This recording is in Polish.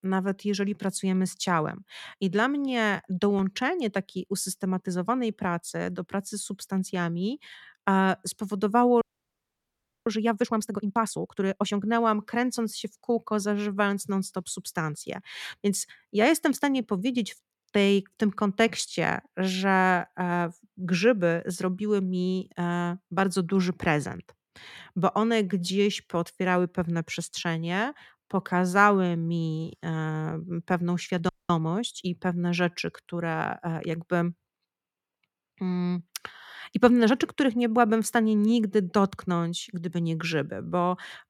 nawet jeżeli pracujemy z ciałem. I dla mnie dołączenie takiej usystematyzowanej pracy do pracy z substancjami spowodowało, że ja wyszłam z tego impasu, który osiągnęłam kręcąc się w kółko, zażywając non-stop substancje. Więc ja jestem w stanie powiedzieć w, tej, w tym kontekście, że grzyby zrobiły mi bardzo duży prezent, bo one gdzieś pootwierały pewne przestrzenie, Pokazały mi pewną świadomość i pewne rzeczy, które jakby. I pewne rzeczy, których nie byłabym w stanie nigdy dotknąć, gdyby nie grzyby. Bo